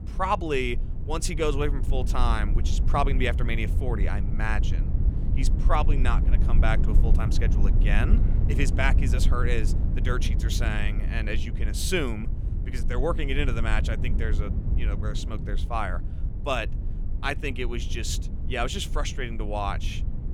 probably, once he goes away from full time, which is probably going to be after Mania 40, I imagine, he's probably not going to come back to a full time schedule again mm. if his back is as hurt as the dirt sheets are saying. And as you can assume, because if they're working it into the match, I think there's a, you know, where there's smoke, there's fire. But. I think it was just, yeah, it was just frustrating to watch.